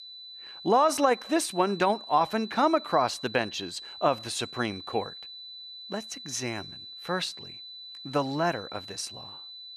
Laws like this one don't often come across the benches of the Supreme Court. Let's examine, firstly, the letter of this law.